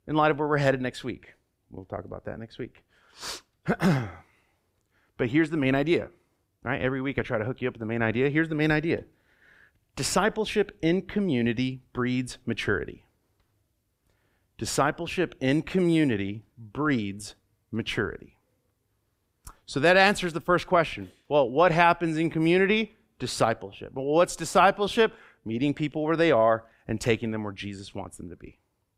In light of where we're headed next week, we'll talk about that next week. but here's the main idea. Right? Every week I try to hook you up with the main idea. Here's the main idea Discipleship in community breeds maturity. Discipleship in community breeds maturity. So that answers the first question Well, what happens in community? Discipleship. But what's discipleship? Meeting people where they are and taking them where Jesus wants them to be.